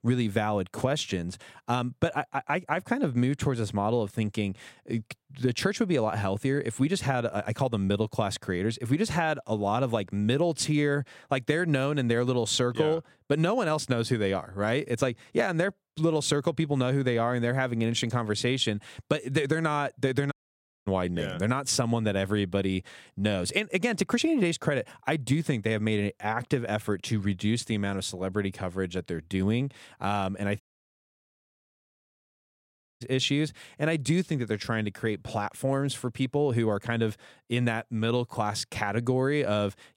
really valid questions. Um, but I, I, I've kind of moved towards this model of thinking. The church would be a lot healthier if we just had, a, I call them middle class creators. If we just had a lot of like middle tier, like they're known in their little circle, yeah. but no one else knows who they are, right? It's like, yeah, and they're little circle people know who they are and they're having an interesting conversation but they're, they're not they're, they're not nationwide name yeah. they're not someone that everybody knows and again to Christianity today's credit I do think they have made an active effort to reduce the amount of celebrity coverage that they're doing um, and I think these issues and I do think that they're trying to create platforms for people who are kind of in that middle class category of